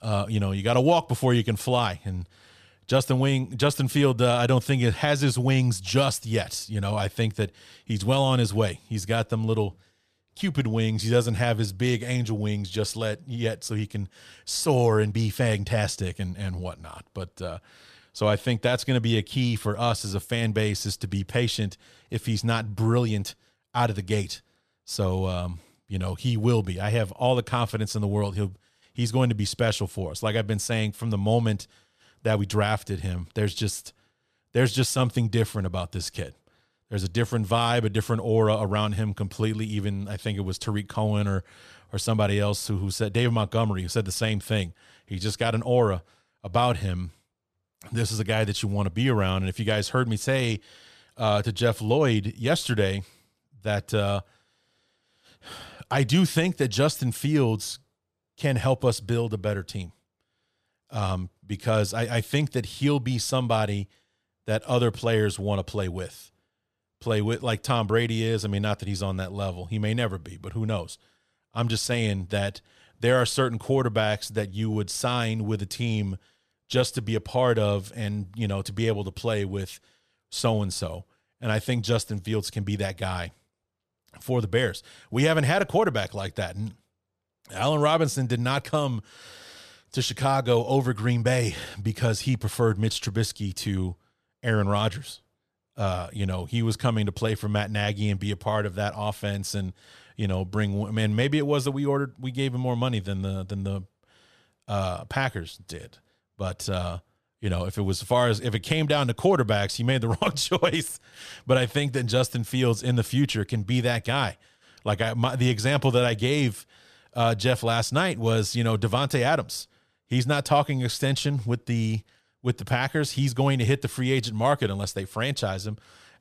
you know, you gotta walk before you can fly. And Justin Wing, Justin Field, uh, I don't think it has his wings just yet. You know, I think that he's well on his way. He's got them little. Cupid wings. He doesn't have his big angel wings just let yet, so he can soar and be fantastic and, and whatnot. But uh, so I think that's going to be a key for us as a fan base is to be patient. If he's not brilliant out of the gate, so um, you know he will be. I have all the confidence in the world. He'll he's going to be special for us. Like I've been saying from the moment that we drafted him, there's just there's just something different about this kid. There's a different vibe, a different aura around him completely. Even I think it was Tariq Cohen or or somebody else who, who said, David Montgomery, who said the same thing. He just got an aura about him. This is a guy that you want to be around. And if you guys heard me say uh, to Jeff Lloyd yesterday that uh, I do think that Justin Fields can help us build a better team um, because I, I think that he'll be somebody that other players want to play with. Play with like Tom Brady is. I mean, not that he's on that level. He may never be, but who knows? I'm just saying that there are certain quarterbacks that you would sign with a team just to be a part of and, you know, to be able to play with so and so. And I think Justin Fields can be that guy for the Bears. We haven't had a quarterback like that. And Allen Robinson did not come to Chicago over Green Bay because he preferred Mitch Trubisky to Aaron Rodgers. Uh, you know, he was coming to play for Matt Nagy and be a part of that offense, and you know, bring man. Maybe it was that we ordered, we gave him more money than the than the uh, Packers did. But uh, you know, if it was as far as if it came down to quarterbacks, he made the wrong choice. But I think that Justin Fields in the future can be that guy. Like I, my, the example that I gave uh, Jeff last night was, you know, Devonte Adams. He's not talking extension with the. With the Packers, he's going to hit the free agent market unless they franchise him,